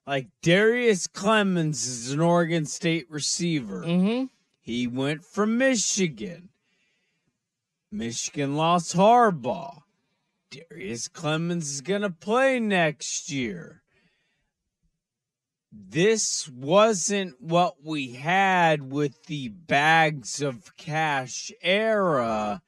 Like Darius Clemens is an Oregon State receiver. Mm-hmm. He went from Michigan. Michigan lost Harbaugh. Darius Clemens is going to play next year. This wasn't what we had with the bags of cash era.